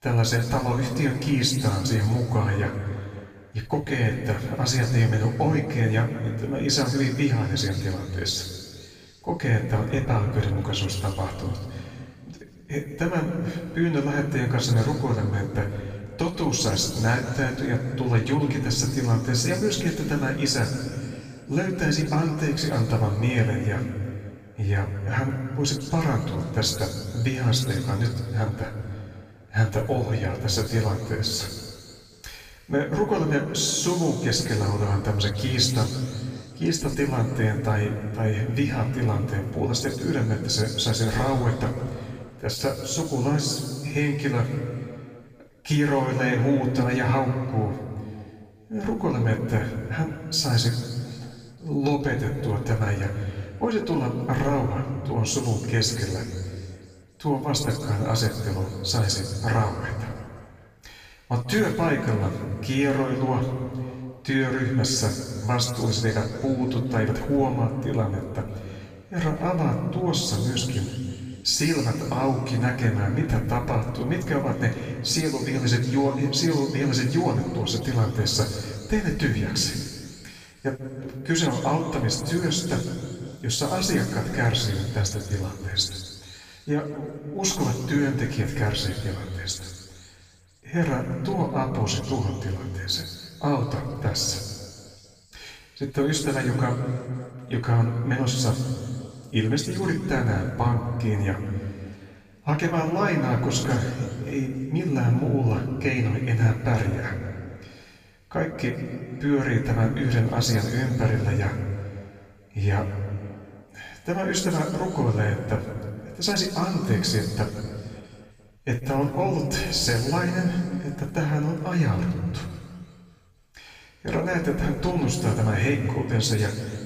tällaiseen taloyhtiön kiistaan siihen mukaan ja, ja kokee, että asiat ei ole oikein ja tämä isä on hyvin vihainen siinä tilanteessa. Kokee, että on epäoikeudenmukaisuus tapahtunut. Tämän pyynnön lähettäjän kanssa me rukoilemme, että totuus saisi näyttäytyä ja tulla julki tässä tilanteessa. Ja myöskin, että tämä isä löytäisi anteeksi antavan mielen ja, ja hän voisi parantua tästä vihasta, joka nyt häntä, häntä ohjaa tässä tilanteessa. Me rukoilemme suvun keskellä olevan tämmöisen kiistan, kiistatilanteen tai, tai vihatilanteen puolesta ja pyydämme, että se saisi rauetta. Tässä sukulaishenkilö, kiroilee, huutaa ja haukkuu. Rukoilemme, että hän saisi lopetettua tämän ja voisi tulla rauha tuon suvun keskellä. Tuo asettelu saisi raueta. On työpaikalla kieroilua. Työryhmässä vastuulliset eivät puutu tai eivät huomaa tilannetta. Herra avaa tuossa myöskin Silmät auki näkemään, mitä tapahtuu, mitkä ovat ne sieluviholliset juo- juonet tuossa tilanteessa. Tee ne tyhjäksi. Ja kyse on työstä, jossa asiakkaat kärsivät tästä tilanteesta. Ja uskovat työntekijät kärsivät tilanteesta. Herra, tuo apusi tuohon tilanteeseen. Auta tässä. Sitten on ystävä, joka, joka on menossa ilmeisesti juuri tänään pankkiin ja hakemaan lainaa, koska ei millään muulla keinoin enää pärjää. Kaikki pyörii tämän yhden asian ympärillä ja, ja tämä ystävä rukoilee, että, että, saisi anteeksi, että, että on ollut sellainen, että tähän on ajauduttu. Herra, näette, että hän tunnustaa tämän heikkoutensa ja,